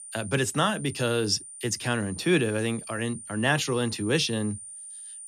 but it's not because it's counterintuitive. I think our in, our natural intuition